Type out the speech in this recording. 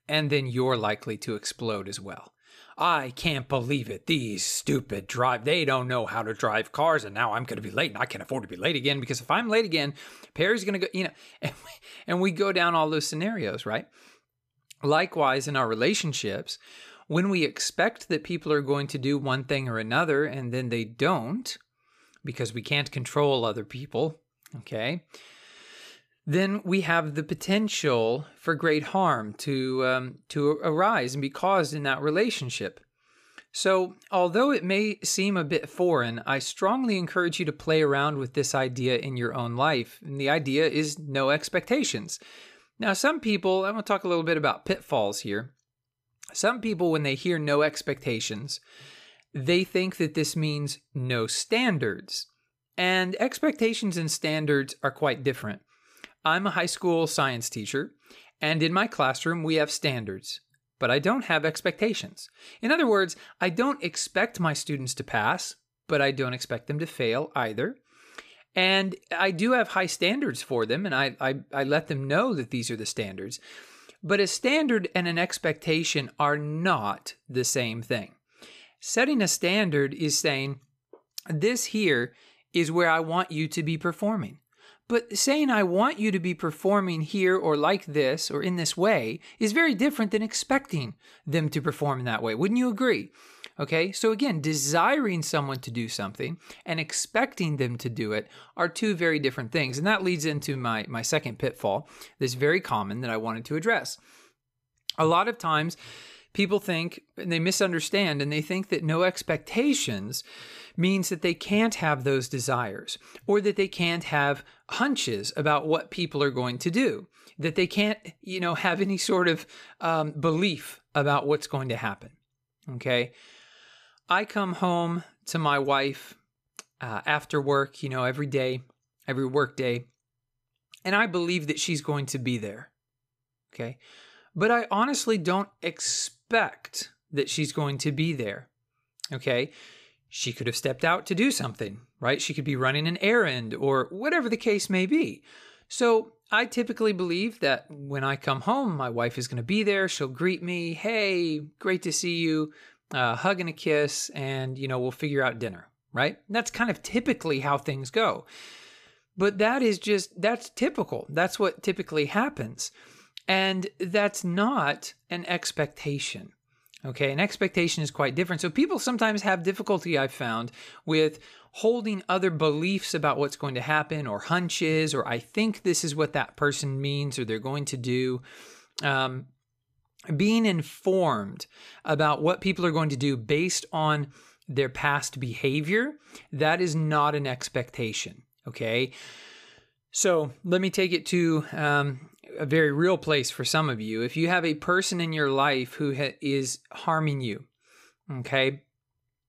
and then you're likely to explode as well i can't believe it these stupid drive they don't know how to drive cars and now i'm going to be late and i can't afford to be late again because if i'm late again perry's going to go you know and we go down all those scenarios right likewise in our relationships when we expect that people are going to do one thing or another and then they don't, because we can't control other people, okay, then we have the potential for great harm to, um, to arise and be caused in that relationship. So, although it may seem a bit foreign, I strongly encourage you to play around with this idea in your own life. And the idea is no expectations. Now, some people, I'm gonna talk a little bit about pitfalls here. Some people, when they hear no expectations, they think that this means no standards. And expectations and standards are quite different. I'm a high school science teacher, and in my classroom, we have standards, but I don't have expectations. In other words, I don't expect my students to pass, but I don't expect them to fail either. And I do have high standards for them, and I, I, I let them know that these are the standards. But a standard and an expectation are not the same thing. Setting a standard is saying, This here is where I want you to be performing. But saying, I want you to be performing here or like this or in this way is very different than expecting them to perform in that way. Wouldn't you agree? okay so again desiring someone to do something and expecting them to do it are two very different things and that leads into my, my second pitfall this very common that i wanted to address a lot of times people think and they misunderstand and they think that no expectations means that they can't have those desires or that they can't have hunches about what people are going to do that they can't you know have any sort of um, belief about what's going to happen okay I come home to my wife uh, after work, you know, every day, every work day, and I believe that she's going to be there. Okay. But I honestly don't expect that she's going to be there. Okay. She could have stepped out to do something, right? She could be running an errand or whatever the case may be. So I typically believe that when I come home, my wife is going to be there. She'll greet me. Hey, great to see you a uh, hug and a kiss and you know we'll figure out dinner right and that's kind of typically how things go but that is just that's typical that's what typically happens and that's not an expectation okay an expectation is quite different so people sometimes have difficulty i've found with holding other beliefs about what's going to happen or hunches or i think this is what that person means or they're going to do um being informed about what people are going to do based on their past behavior that is not an expectation okay so let me take it to um, a very real place for some of you if you have a person in your life who ha- is harming you okay